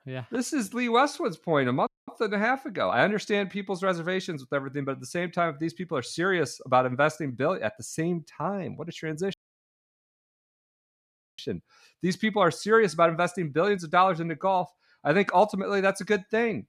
Yeah. This is Lee Westwood's point a month and a half ago. I understand people's reservations with everything, but at the same time, if these people are serious about investing billions, at the same time, what a transition. These people are serious about investing billions of dollars into golf. I think ultimately that's a good thing.